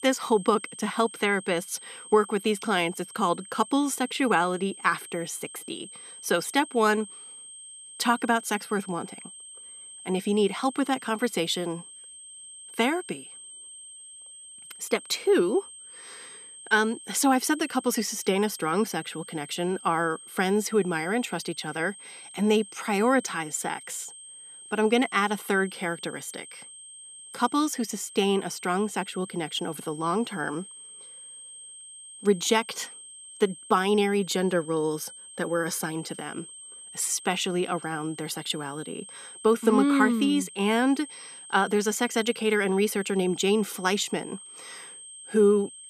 this whole book to help therapists work with these clients. It's called Couples Sexuality After 60. So, step one, talk about sex worth wanting. And if you need help with that conversation, therapy. Step two, um, so, I've said that couples who sustain a strong sexual connection are friends who admire and trust each other, and they prioritize sex. But I'm going to add a third characteristic couples who sustain a strong sexual connection over the long term reject the binary gender roles that were assigned to them, especially around their sexuality. Both the mm. McCarthys and uh, there's a sex educator and researcher named Jane Fleischman who